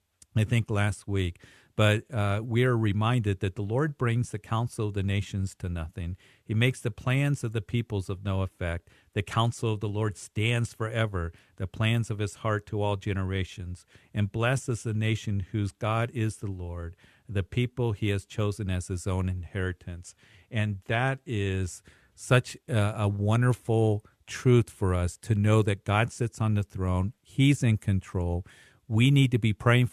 I think last week. But uh, we are reminded that the Lord brings the counsel of the nations to nothing. He makes the plans of the peoples of no effect. The counsel of the Lord stands forever, the plans of his heart to all generations, and blesses the nation whose God is the Lord, the people he has chosen as his own inheritance. And that is such a, a wonderful truth for us to know that God sits on the throne, he's in control we need to be praying